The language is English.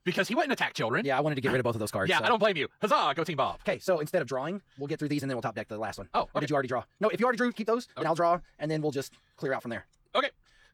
because he wouldn't attack children. Yeah, I wanted to get rid of both of those cards. Yeah, so. I don't blame you. Huzzah! Go team, Bob. Okay, so instead of drawing, we'll get through these and then we'll top deck the last one. Oh. Okay. Or did you already draw? No, if you already drew, keep those, and okay. I'll draw and then we'll just clear out from there. Okay.